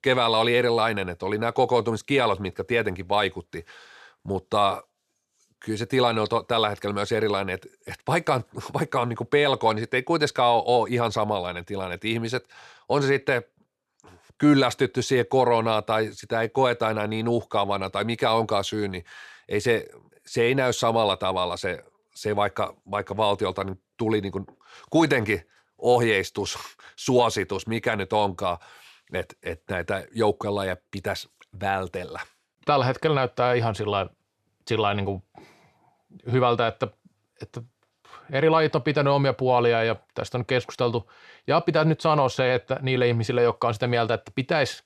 keväällä oli erilainen, että oli nämä kokoontumiskielot, mitkä tietenkin vaikutti, mutta kyllä se tilanne on t- tällä hetkellä myös erilainen, että, että vaikka on, vaikka on niin pelkoa, niin sitten ei kuitenkaan ole, ole ihan samanlainen tilanne, että ihmiset on se sitten kyllästytty siihen koronaan tai sitä ei koeta enää niin uhkaavana tai mikä onkaan syy, niin ei se, se ei näy samalla tavalla se, se vaikka, vaikka valtiolta niin tuli niin kuin, kuitenkin ohjeistus, suositus, mikä nyt onkaan, että et näitä näitä joukkueenlajeja pitäisi vältellä. Tällä hetkellä näyttää ihan sillä niin hyvältä, että, että, eri lajit on pitänyt omia puoliaan ja tästä on keskusteltu. Ja pitää nyt sanoa se, että niille ihmisille, jotka on sitä mieltä, että pitäisi